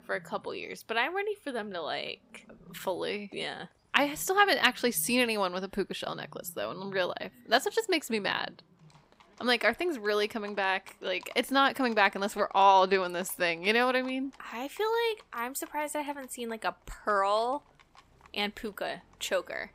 for a couple years, but I'm ready for them to like fully. Yeah. I still haven't actually seen anyone with a puka shell necklace though in real life. That stuff just makes me mad. I'm like, are things really coming back? Like, it's not coming back unless we're all doing this thing. You know what I mean? I feel like I'm surprised I haven't seen like a pearl and puka choker.